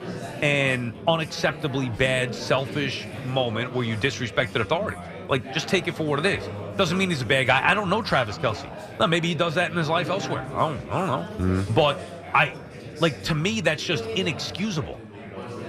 an unacceptably bad, selfish moment where you disrespected authority. Like just take it for what it is. Doesn't mean he's a bad guy. I don't know Travis Kelsey. Now maybe he does that in his life elsewhere. I don't, I don't know. Mm. But I like to me that's just inexcusable.